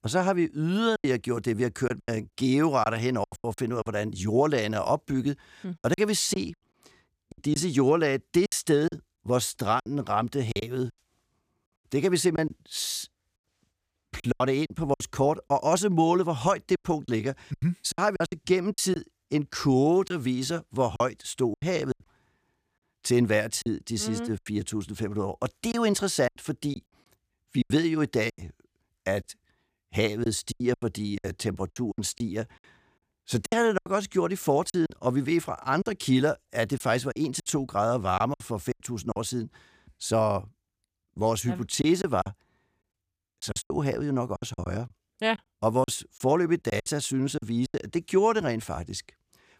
Og så har vi yderligere gjort det, vi har kørt med hen henover, for at finde ud af, hvordan jordlagene er opbygget. Mm. Og der kan vi se i disse jordlag, det sted, hvor stranden ramte havet. Det kan vi simpelthen plotte ind på vores kort, og også måle, hvor højt det punkt ligger. Mm-hmm. Så har vi også gennem tid, en kurve der viser, hvor højt stod havet til enhver tid de sidste 4.500 år. Og det er jo interessant, fordi vi ved jo i dag, at havet stiger, fordi temperaturen stiger. Så det har det nok også gjort i fortiden. Og vi ved fra andre kilder, at det faktisk var 1-2 grader varmere for 5.000 år siden. Så vores hypotese var, så stod havet jo nok også højere. Ja. Og vores forløbige data synes at vise, at det gjorde det rent faktisk.